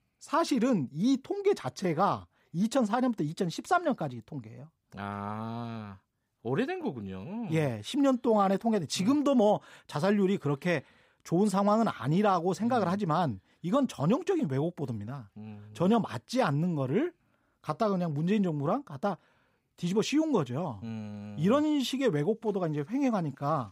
사실은 이 통계 자체가 2004년부터 2013년까지 통계예요. 아, 오래된 거군요. 응. 예, 10년 동안에 통해, 지금도 응. 뭐 자살률이 그렇게 좋은 상황은 아니라고 생각을 하지만 이건 전형적인 왜곡 보도입니다. 응. 전혀 맞지 않는 거를 갖다 그냥 문재인 정부랑 갖다 뒤집어 씌운 거죠. 응. 이런 식의 왜곡 보도가 이제 횡행하니까